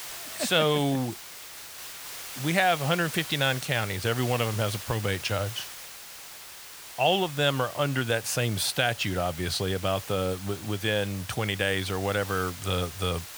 so we have 159 counties every one of them has a probate judge all of them are under that same statute, obviously, about the w- within 20 days or whatever the, the,